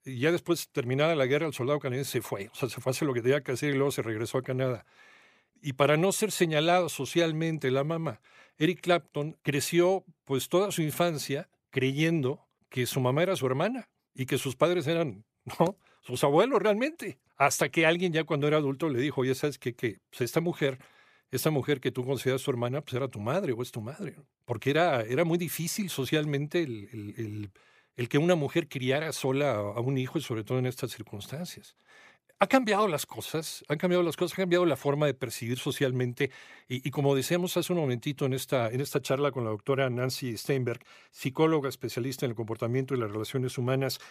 y ya después terminada la guerra el soldado canadiense se fue o sea se fue a lo que tenía que hacer y luego se regresó a Canadá y para no ser señalada socialmente la mamá Eric Clapton creció pues toda su infancia creyendo que su mamá era su hermana y que sus padres eran ¿no? sus abuelos realmente hasta que alguien ya cuando era adulto le dijo, oye, ¿sabes qué? qué? Pues esta mujer, esta mujer que tú consideras tu hermana, pues era tu madre o es pues tu madre. Porque era, era muy difícil socialmente el, el, el, el que una mujer criara sola a un hijo y sobre todo en estas circunstancias. Ha cambiado las cosas, han cambiado las cosas, ha cambiado la forma de percibir socialmente, y, y como decíamos hace un momentito en esta, en esta, charla con la doctora Nancy Steinberg, psicóloga especialista en el comportamiento y las relaciones humanas